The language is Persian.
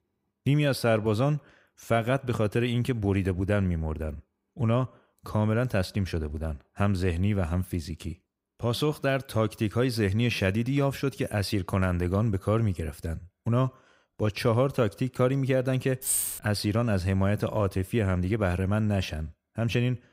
تیمی از سربازان فقط به خاطر اینکه بریده بودن میمردن اونا کاملا تسلیم شده بودند، هم ذهنی و هم فیزیکی پاسخ در تاکتیک های ذهنی شدیدی یافت شد که اسیر کنندگان به کار می گرفتن. اونا با چهار تاکتیک کاری میکردند که اسیران از, از حمایت عاطفی همدیگه بهره من نشن همچنین